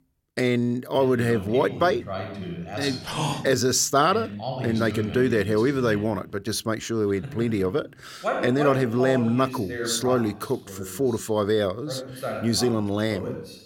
and I would have white bait and as a starter. And they can do that however they want it, but just make sure that we had plenty of it. And then I'd have lamb knuckle slowly cooked for four to five hours, New Zealand lamb,